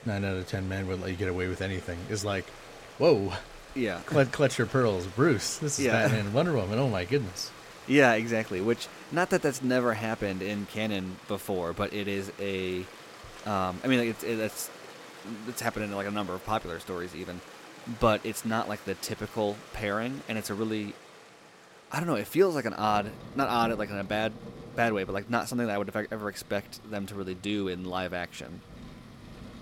nine out of 10 men would let like, you get away with anything is like, Whoa. Yeah. Cl- clutch your pearls, Bruce. This is yeah. Batman and Wonder Woman. Oh my goodness. Yeah, exactly. Which not that that's never happened in Canon before, but it is a, um, I mean, like, it's, it's, it's happened in like a number of popular stories even, but it's not like the typical pairing and it's a really I don't know, it feels like an odd not odd, like in a bad bad way, but like not something that I would ever expect them to really do in live action.